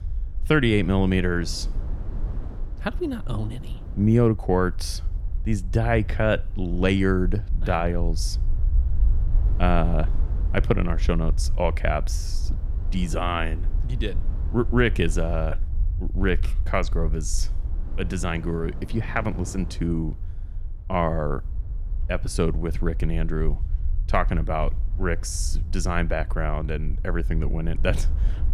Thirty-eight millimeters. How do we not own any Miyota quartz? These die-cut, layered oh. dials. Uh, I put in our show notes, all caps, design. You did. R- Rick is a Rick Cosgrove is a design guru. If you haven't listened to our episode with Rick and Andrew talking about Rick's design background and everything that went in that